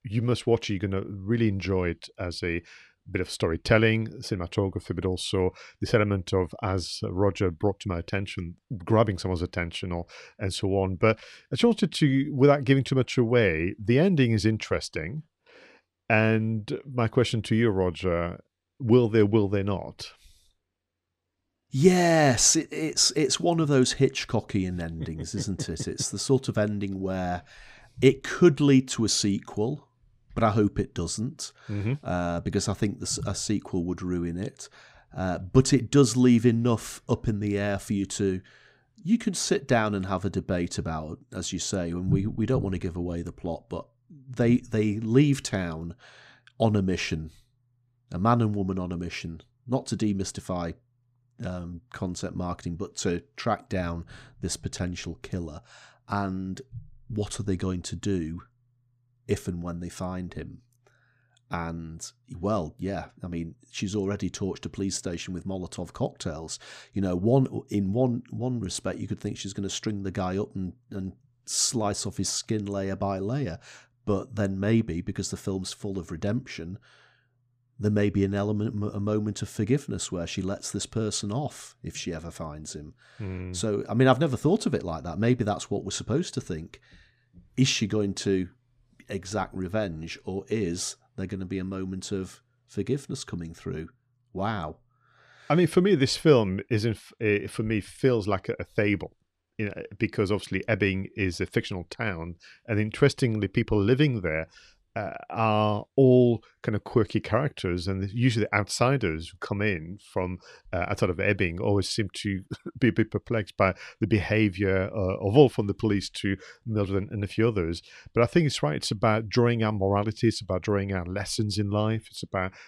you must watch it, you're going to really enjoy it as a. Bit of storytelling, cinematography, but also this element of, as Roger brought to my attention, grabbing someone's attention and so on. But I just wanted to, without giving too much away, the ending is interesting. And my question to you, Roger, will they, will they not? Yes, it, it's, it's one of those Hitchcockian endings, isn't it? It's the sort of ending where it could lead to a sequel. But I hope it doesn't, mm-hmm. uh, because I think the, a sequel would ruin it. Uh, but it does leave enough up in the air for you to, you can sit down and have a debate about, as you say, and we we don't want to give away the plot. But they they leave town on a mission, a man and woman on a mission, not to demystify um, concept marketing, but to track down this potential killer. And what are they going to do? if and when they find him and well yeah i mean she's already torched a police station with molotov cocktails you know one in one one respect you could think she's going to string the guy up and and slice off his skin layer by layer but then maybe because the film's full of redemption there may be an element a moment of forgiveness where she lets this person off if she ever finds him mm. so i mean i've never thought of it like that maybe that's what we're supposed to think is she going to exact revenge or is there going to be a moment of forgiveness coming through wow i mean for me this film is for me feels like a fable you know because obviously ebbing is a fictional town and interestingly people living there uh, are all kind of quirky characters and usually the outsiders who come in from a uh, sort of ebbing always seem to be a bit perplexed by the behavior uh, of all from the police to Mildred and a few others but I think it's right it's about drawing out morality it's about drawing out lessons in life it's about